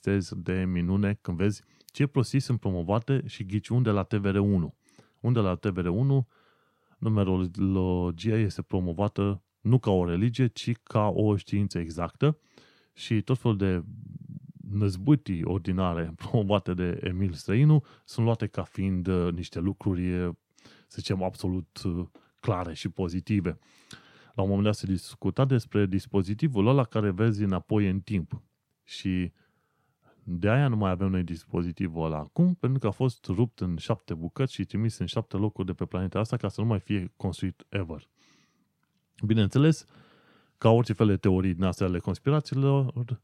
de minune când vezi ce prostii sunt promovate și gici unde la TVR1. Unde la TVR1 numerologia este promovată nu ca o religie, ci ca o știință exactă și tot felul de năzbutii ordinare promovate de Emil Străinu sunt luate ca fiind niște lucruri, să zicem, absolut clare și pozitive. La un moment dat se discuta despre dispozitivul ăla care vezi înapoi în timp. Și de aia nu mai avem noi dispozitivul ăla acum, pentru că a fost rupt în șapte bucăți și trimis în șapte locuri de pe planeta asta ca să nu mai fie construit ever. Bineînțeles, ca orice fel de teorii noastre ale conspirațiilor,